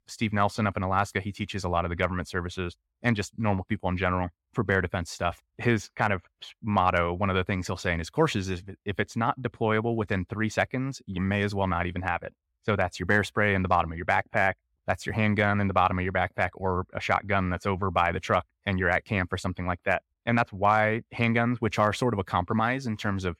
steve nelson up in alaska he teaches a lot of the government services and just normal people in general for bear defense stuff his kind of motto one of the things he'll say in his courses is if it's not deployable within three seconds you may as well not even have it so that's your bear spray in the bottom of your backpack that's your handgun in the bottom of your backpack or a shotgun that's over by the truck and you're at camp or something like that and that's why handguns which are sort of a compromise in terms of